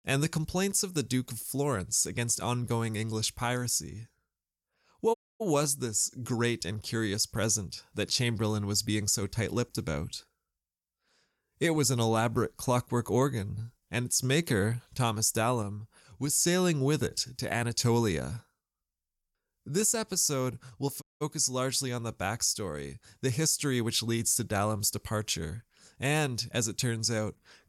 and the complaints of the Duke of Florence against ongoing English piracy. What was this great and curious present that Chamberlain was being so tight lipped about? It was an elaborate clockwork organ, and its maker, Thomas Dalham, was sailing with it to Anatolia. This episode will focus largely on the backstory, the history which leads to Dalham's departure, and, as it turns out,